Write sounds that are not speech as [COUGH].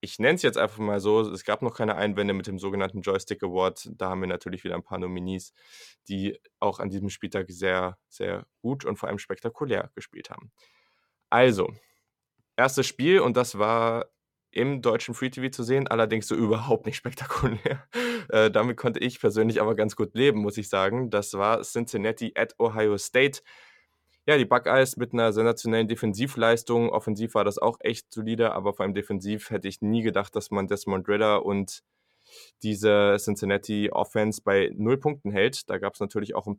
ich nenne es jetzt einfach mal so, es gab noch keine Einwände mit dem sogenannten Joystick Award. Da haben wir natürlich wieder ein paar Nominis, die auch an diesem Spieltag sehr, sehr gut und vor allem spektakulär gespielt haben. Also, erstes Spiel und das war im deutschen Free-TV zu sehen, allerdings so überhaupt nicht spektakulär. [LAUGHS] äh, damit konnte ich persönlich aber ganz gut leben, muss ich sagen. Das war Cincinnati at Ohio State. Ja, die Buckeyes mit einer sensationellen Defensivleistung. Offensiv war das auch echt solide, aber vor allem defensiv hätte ich nie gedacht, dass man Desmond Ritter und diese Cincinnati-Offense bei null Punkten hält. Da gab es natürlich auch ein